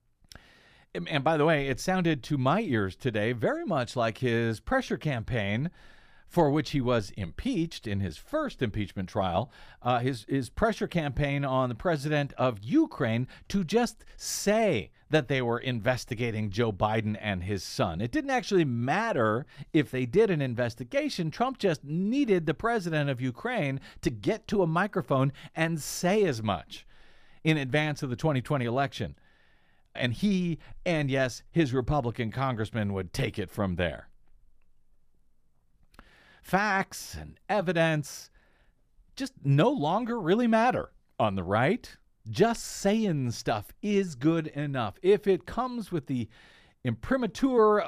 And by the way, it sounded to my ears today very much like his pressure campaign. For which he was impeached in his first impeachment trial, uh, his, his pressure campaign on the president of Ukraine to just say that they were investigating Joe Biden and his son. It didn't actually matter if they did an investigation. Trump just needed the president of Ukraine to get to a microphone and say as much in advance of the 2020 election. And he, and yes, his Republican congressman would take it from there. Facts and evidence just no longer really matter on the right. Just saying stuff is good enough. If it comes with the imprimatur